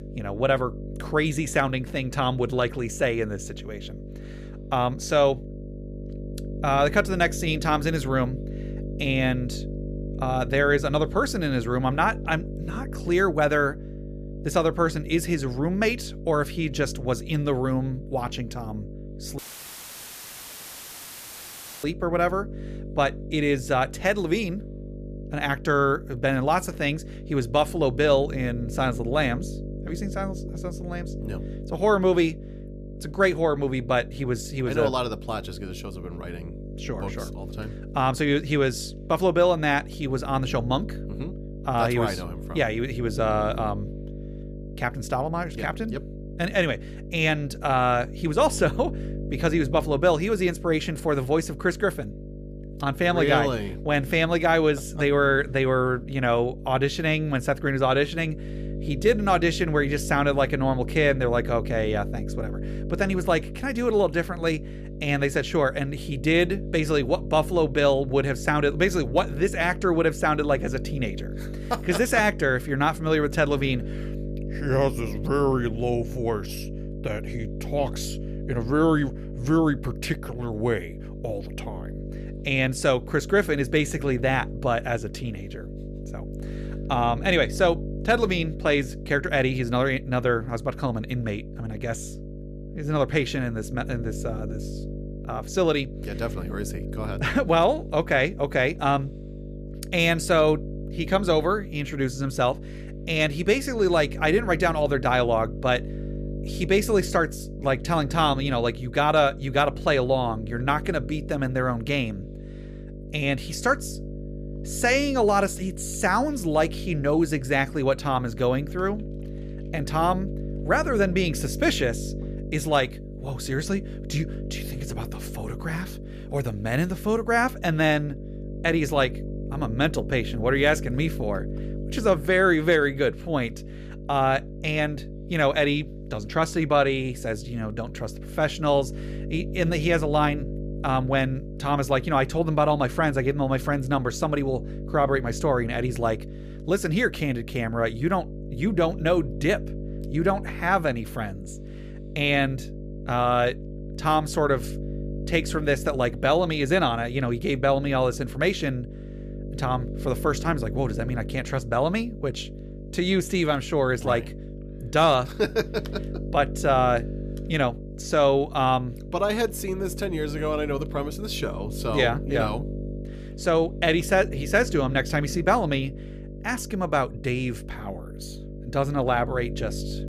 you know, whatever crazy sounding thing Tom would likely say in this situation. Um so uh they cut to the next scene. Tom's in his room and uh, there is another person in his room. I'm not I'm not clear whether this other person is his roommate or if he just was in the room watching Tom sleep or whatever but it is uh ted levine an actor been in lots of things he was buffalo bill in silence of the lambs have you seen silence of the lambs no it's a horror movie it's a great horror movie but he was he was i know a, a lot of the plot just because the shows have been writing sure, books, sure. all the time um so he, he was buffalo bill in that he was on the show monk mm-hmm. That's uh where was, i know him from yeah he, he was uh um captain stalmeyer's yeah. captain yep And anyway and uh he was also Because he was Buffalo Bill, he was the inspiration for the voice of Chris Griffin on Family really? Guy. When Family Guy was they were they were you know auditioning when Seth Green was auditioning, he did an audition where he just sounded like a normal kid, and they're like, okay, yeah, thanks, whatever. But then he was like, can I do it a little differently? And they said, sure. And he did basically what Buffalo Bill would have sounded, basically what this actor would have sounded like as a teenager. Because this actor, if you're not familiar with Ted Levine, he has this very low voice that he talks in a very very particular way all the time and so chris griffin is basically that but as a teenager so um anyway so ted levine plays character eddie he's another another i was about to call him an inmate i mean i guess he's another patient in this in this uh, this uh, facility yeah definitely where is he go ahead well okay okay um and so he comes over he introduces himself and he basically like i didn't write down all their dialogue but he basically starts like telling tom you know like you gotta you gotta play along you're not gonna beat them in their own game and he starts saying a lot of it sounds like he knows exactly what tom is going through and tom rather than being suspicious is like whoa seriously do you do you think it's about the photograph or the men in the photograph and then eddie's like i'm a mental patient what are you asking me for which is a very very good point uh and you know eddie doesn't trust anybody, he says, you know, don't trust the professionals. And he, he has a line um, when Tom is like, you know, I told him about all my friends, I gave him all my friends' numbers, somebody will corroborate my story. And Eddie's like, listen here, candid camera, you don't you don't know Dip. You don't have any friends. And uh, Tom sort of takes from this that, like, Bellamy is in on it. You know, he gave Bellamy all this information. Tom, for the first time, is like, whoa, does that mean I can't trust Bellamy? Which, to you, Steve, I'm sure, is right. like duh but uh you know so um but i had seen this 10 years ago and i know the premise of the show so yeah, yeah. You know. so eddie said he says to him next time you see bellamy ask him about dave powers he doesn't elaborate just